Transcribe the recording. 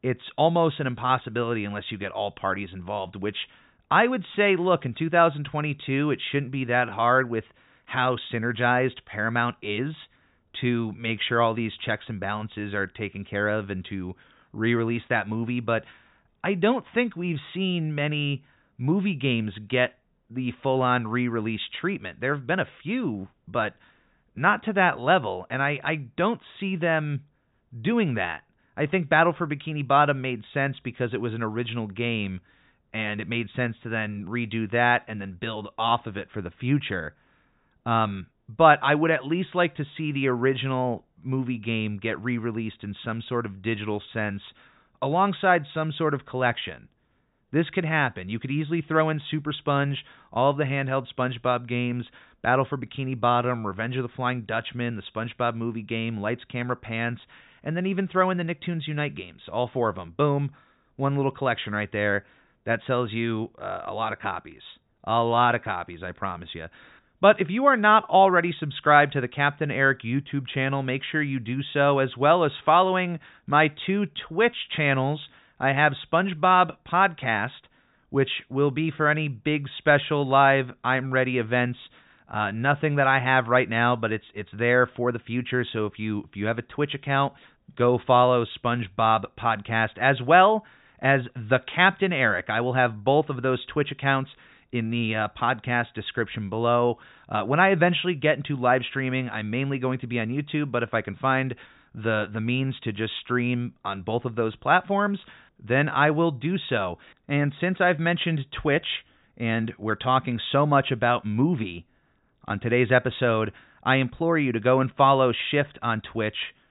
it's almost an impossibility unless you get all parties involved. Which I would say, look, in 2022, it shouldn't be that hard with how synergized Paramount is to make sure all these checks and balances are taken care of and to re-release that movie, but I don't think we've seen many movie games get the full-on re-release treatment. There've been a few, but not to that level, and I, I don't see them doing that. I think Battle for Bikini Bottom made sense because it was an original game and it made sense to then redo that and then build off of it for the future. Um but I would at least like to see the original movie game get re-released in some sort of digital sense alongside some sort of collection. This could happen. You could easily throw in Super Sponge, all of the handheld SpongeBob games, Battle for Bikini Bottom, Revenge of the Flying Dutchman, the SpongeBob movie game, Lights Camera Pants, and then even throw in the Nicktoons Unite games, all four of them. Boom. One little collection right there that sells you uh, a lot of copies. A lot of copies, I promise you. But if you are not already subscribed to the Captain Eric YouTube channel, make sure you do so, as well as following my two Twitch channels. I have SpongeBob Podcast, which will be for any big special live I'm Ready events. Uh, nothing that I have right now, but it's it's there for the future. So if you if you have a Twitch account, go follow SpongeBob Podcast as well as the Captain Eric. I will have both of those Twitch accounts. In the uh, podcast description below. Uh, when I eventually get into live streaming, I'm mainly going to be on YouTube, but if I can find the the means to just stream on both of those platforms, then I will do so. And since I've mentioned Twitch, and we're talking so much about movie on today's episode, I implore you to go and follow Shift on Twitch.